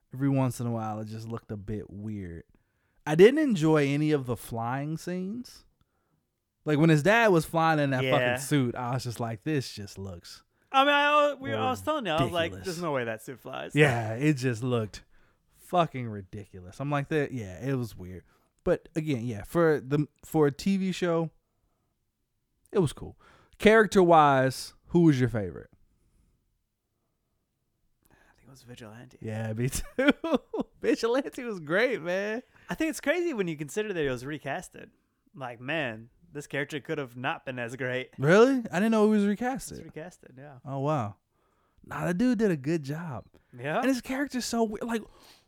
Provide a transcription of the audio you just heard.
every once in a while, it just looked a bit weird. I didn't enjoy any of the flying scenes. Like when his dad was flying in that yeah. fucking suit, I was just like, "This just looks." I mean, I, we, I was telling you, I was like, "There's no way that suit flies." Yeah, it just looked. Fucking ridiculous. I'm like, that. yeah, it was weird. But again, yeah, for the for a TV show, it was cool. Character wise, who was your favorite? I think it was Vigilante. Yeah, me too. Vigilante was great, man. I think it's crazy when you consider that it was recasted. Like, man, this character could have not been as great. Really? I didn't know it was recasted. It was recasted, yeah. Oh, wow. Nah, that dude did a good job. Yeah. And his character's so weird. Like,